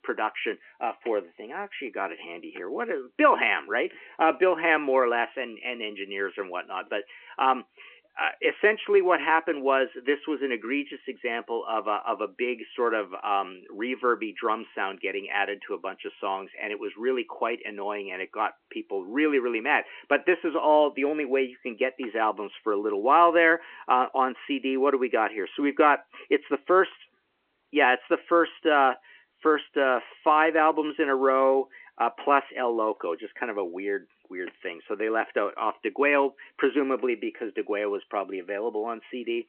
production uh, for the thing. I actually got it handy here. What is, Bill Ham, right? Uh, Bill Ham, more or less, and, and engineers and whatnot. But um, uh, essentially, what happened was this was an egregious example of a, of a big sort of um, reverb-y drum sound getting added to a bunch of songs, and it was really quite annoying, and it got people really, really mad. But this is all the only way you can get these albums for a little while there uh, on CD. What do we got here? So we've got it's the first. Yeah, it's the first uh, first uh, five albums in a row. Uh, plus El Loco, just kind of a weird, weird thing. So they left out Off De Guayo, presumably because De Guayo was probably available on CD.